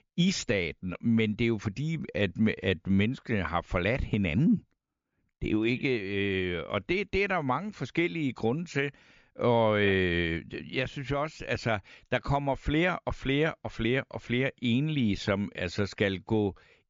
i staten, men det er jo fordi, at, at menneskene har forladt hinanden. Det er jo ikke, øh, og det, det er der mange forskellige grunde til, og øh, jeg synes også, altså, der kommer flere og flere og flere og flere enlige, som altså skal gå